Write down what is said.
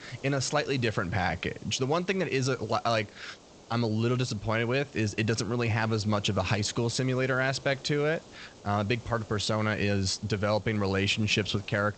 in a slightly different package. The one thing that is a, like i'm a little disappointed with is it doesn't really have as much of a high school simulator aspect to it uh, a big part of persona is developing relationships with